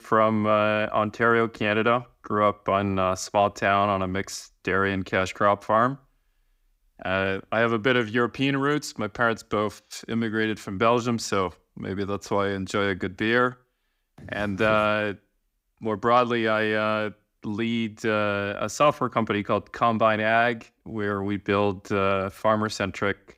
from uh, Ontario, Canada. Grew up on a small town on a mixed dairy and cash crop farm. Uh, I have a bit of European roots. My parents both immigrated from Belgium, so maybe that's why I enjoy a good beer. And uh, more broadly, I uh, lead uh, a software company called Combine Ag, where we build uh, farmer-centric